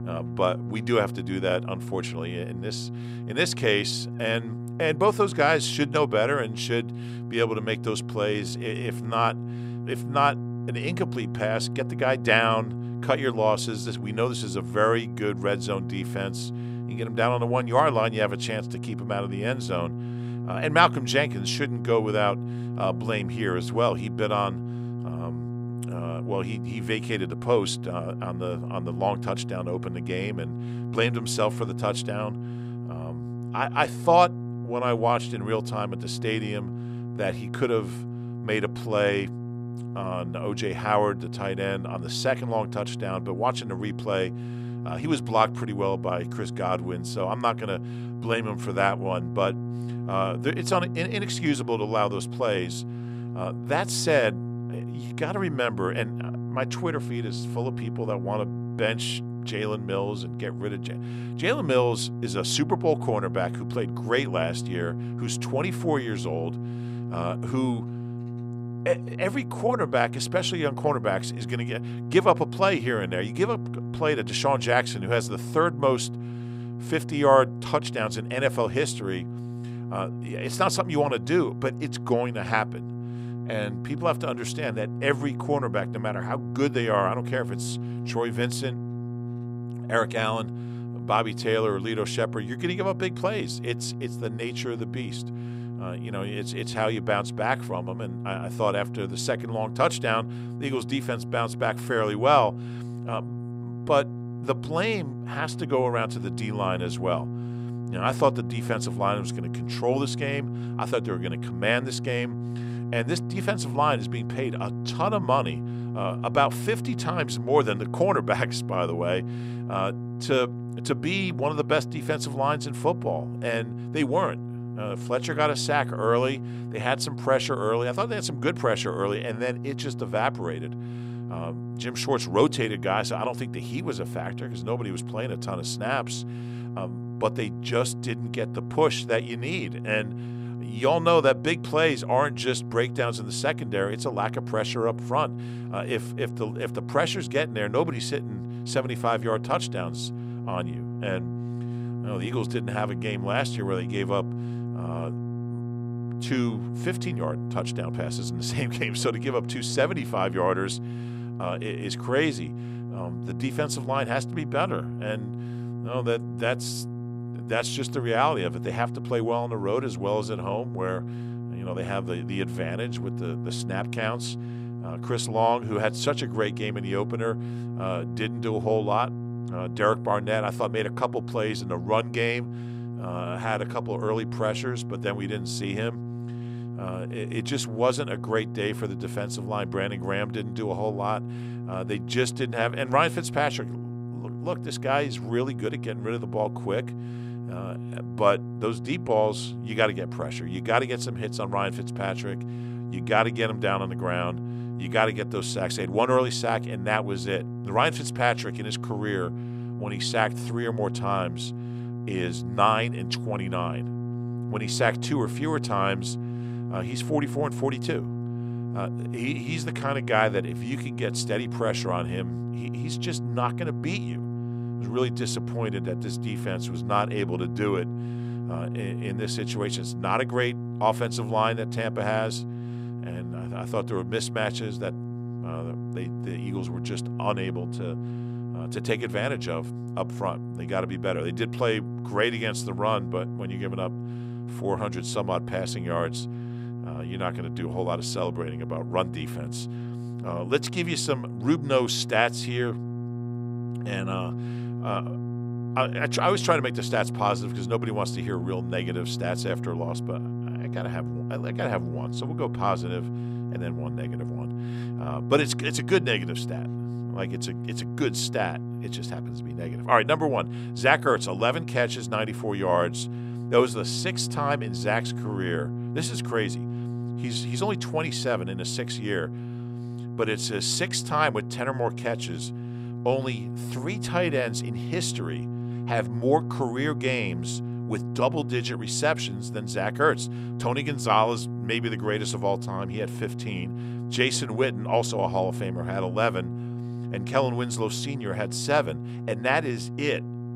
Uh, but we do have to do that unfortunately in this in this case and and both those guys should know better and should be able to make those plays if not if not an incomplete pass, get the guy down, cut your losses. This, we know this is a very good red zone defense. You can get him down on the one yard line, you have a chance to keep him out of the end zone. Uh, and Malcolm Jenkins shouldn't go without uh, blame here as well. He bit on, um, uh, well, he he vacated the post uh, on the on the long touchdown to open the game and blamed himself for the touchdown. Um, I, I thought when I watched in real time at the stadium that he could have made a play on OJ Howard, the tight end, on the second long touchdown. But watching the replay, uh, he was blocked pretty well by Chris Godwin, so I'm not going to blame him for that one. But uh, it's un- inexcusable to allow those plays. Uh, that said, you got to remember – and my Twitter feed is full of people that want to bench Jalen Mills and get rid of Jay- – Jalen Mills is a Super Bowl cornerback who played great last year, who's 24 years old, uh, who every cornerback, especially young cornerbacks, is going to give up a play here and there. You give up a play to Deshaun Jackson, who has the third most 50-yard touchdowns in NFL history – uh, it's not something you want to do, but it's going to happen. And people have to understand that every cornerback, no matter how good they are, I don't care if it's Troy Vincent, Eric Allen, Bobby Taylor, or Lito Shepard, you're going to give up big plays. It's, it's the nature of the beast. Uh, you know, it's, it's how you bounce back from them. And I, I thought after the second long touchdown, the Eagles' defense bounced back fairly well. Uh, but the blame has to go around to the D line as well. You know, i thought the defensive line was going to control this game i thought they were going to command this game and this defensive line is being paid a ton of money uh, about 50 times more than the cornerbacks by the way uh, to to be one of the best defensive lines in football and they weren't uh, fletcher got a sack early they had some pressure early i thought they had some good pressure early and then it just evaporated um, jim schwartz rotated guys so i don't think the heat was a factor because nobody was playing a ton of snaps um, but they just didn't get the push that you need. And y'all know that big plays aren't just breakdowns in the secondary, it's a lack of pressure up front. Uh, if if the if the pressure's getting there, nobody's hitting 75 yard touchdowns on you. And you know, the Eagles didn't have a game last year where they gave up uh, two 15 yard touchdown passes in the same game. So to give up two 75 yarders uh, is crazy. Um, the defensive line has to be better. And no, well, that, that's, that's just the reality of it. They have to play well on the road as well as at home, where you know they have the, the advantage with the, the snap counts. Uh, Chris Long, who had such a great game in the opener, uh, didn't do a whole lot. Uh, Derek Barnett, I thought, made a couple plays in the run game, uh, had a couple early pressures, but then we didn't see him. Uh, it, it just wasn't a great day for the defensive line. Brandon Graham didn't do a whole lot. Uh, they just didn't have. And Ryan Fitzpatrick, look, this guy is really good at getting rid of the ball quick. Uh, but those deep balls, you got to get pressure. You got to get some hits on Ryan Fitzpatrick. You got to get him down on the ground. You got to get those sacks. They had one early sack, and that was it. The Ryan Fitzpatrick in his career, when he sacked three or more times, is 9 and 29. When he sacked two or fewer times, uh, he's 44 and 42. Uh, he he's the kind of guy that if you can get steady pressure on him, he he's just not going to beat you. I was really disappointed that this defense was not able to do it uh, in, in this situation. It's not a great offensive line that Tampa has, and I, th- I thought there were mismatches that uh, the the Eagles were just unable to uh, to take advantage of up front. They got to be better. They did play great against the run, but when you're giving up 400 some odd passing yards. Uh, you're not going to do a whole lot of celebrating about run defense. Uh, let's give you some Rubno stats here, and uh, uh, I, I, tr- I was trying to make the stats positive because nobody wants to hear real negative stats after a loss. But I got to have one. I got to have one, so we'll go positive, and then one negative one. Uh, but it's it's a good negative stat. Like it's a it's a good stat. It just happens to be negative. All right, number one, Zach Ertz, 11 catches, 94 yards. That was the sixth time in Zach's career. This is crazy. He's he's only twenty seven in a six year, but it's a sixth time with ten or more catches. Only three tight ends in history have more career games with double digit receptions than Zach Ertz. Tony Gonzalez maybe the greatest of all time. He had fifteen. Jason Witten also a Hall of Famer had eleven, and Kellen Winslow Senior had seven. And that is it.